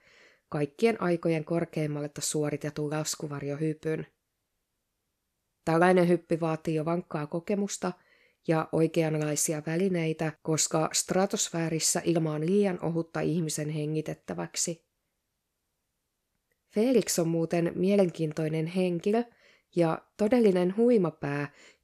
kaikkien aikojen korkeimmalta suoritetun laskuvarjohypyn. Tällainen hyppi vaatii jo vankkaa kokemusta, ja oikeanlaisia välineitä, koska stratosfäärissä ilma on liian ohutta ihmisen hengitettäväksi. Felix on muuten mielenkiintoinen henkilö ja todellinen huimapää,